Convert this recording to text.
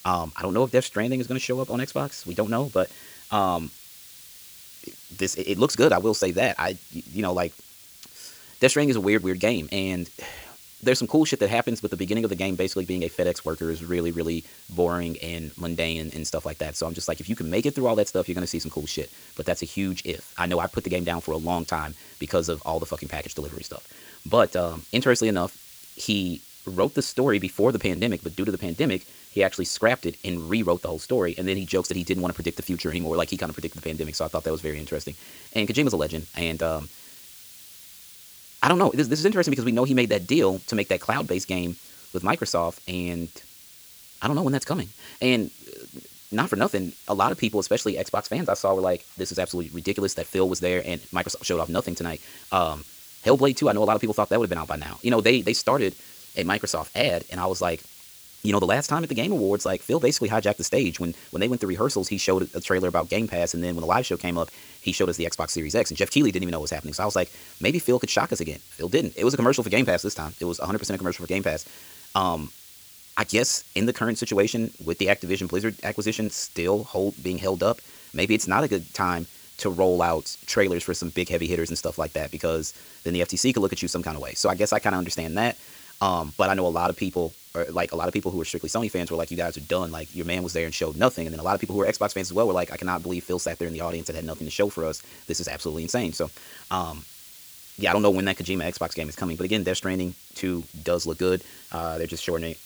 Um, I don't know if Death Stranding is gonna show up on Xbox. We don't know, but um, this it, it looks good, I will say that. I, you know, like Death Stranding is a weird, weird game, and there's some cool shit that happens. But the beginning of the game, basically being a FedEx worker, is really, really boring and mundane and, and stuff like that. So I'm just like, if you can make it through all that stuff, you're gonna see some cool shit. But that's a huge if. I know I put the game down for a long time. Because of all the fucking package delivery stuff. But, um, interestingly enough, he wrote the story before the pandemic, but due to the pandemic, he actually scrapped it and rewrote the whole story. And then he jokes that he didn't want to predict the future anymore. Like he kind of predicted the pandemic. So I thought that was very interesting. And Kojima's a legend. And, um, I don't know. This this is interesting because we know he made that deal to make that cloud-based game with Microsoft and I don't know when that's coming. And not for nothing, a lot of people, especially Xbox fans, I saw were like this is absolutely ridiculous that Phil was there and Microsoft showed off nothing tonight. Um, Hellblade 2, I know a lot of people thought that would have been out by now. You know, they they started a Microsoft ad and I was like, you know, the last time at the Game Awards, like, Phil basically hijacked the stage when, when they went through rehearsals, he showed a trailer about Game Pass and then when the live show came up, he showed us the Xbox Series X and Jeff Keighley didn't even know what was happening. So, I was like, maybe Phil could shock us again. Phil didn't. It was a commercial for Game Pass this time. It was 100% a commercial for Game Pass. Um, I guess... In the current situation with the Activision Blizzard acquisition still hold being held up, maybe it's not a good time to roll out trailers for some big heavy hitters and stuff like that because then the FTC could look at you some kind of way. So I guess I kind of understand that, um, but I know a lot of people. Like a lot of people who are strictly Sony fans were like, You guys are done. Like, your man was there and showed nothing. And then a lot of people who are Xbox fans as well were like, I cannot believe Phil sat there in the audience and had nothing to show for us. This is absolutely insane. So, um, yeah, I don't know when that Kojima Xbox game is coming. But again, Death Stranding 2 does look good. Uh, They're just shortening,